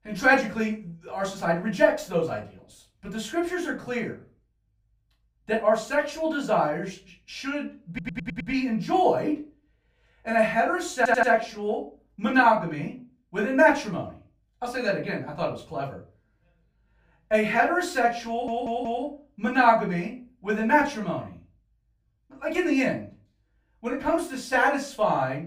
and tragically, our society rejects those ideals. But the scriptures are clear that our sexual desires should be enjoyed in a heterosexual monogamy within matrimony i'll say that again i thought it was clever a heterosexual monogamy within matrimony like in the end when it comes to satisfying